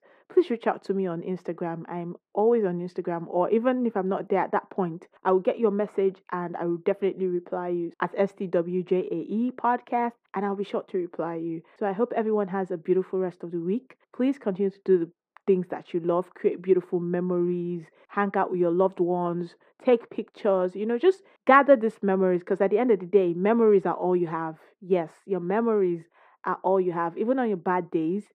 please reach out to me on Instagram. I'm always on Instagram, or even if I'm not there at that point, I will get your message and I will definitely reply you at STWJAE podcast and I'll be sure to reply you. So I hope everyone has a beautiful rest of the week. Please continue to do the Things that you love, create beautiful memories, hang out with your loved ones, take pictures, you know, just gather these memories because at the end of the day, memories are all you have. Yes, your memories are all you have. Even on your bad days,